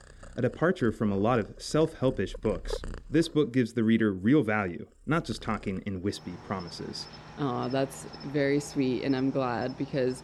A departure from a lot of self helpish books. This book gives the reader real value, not just talking in wispy promises. Aw, oh, that's very sweet and I'm glad because